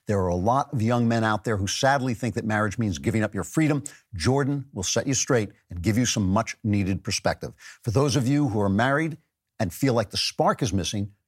There are a lot of young men out there who sadly think that marriage means giving up your freedom. Jordan will set you straight and give you some much needed perspective. For those of you who are married and feel like the spark is missing,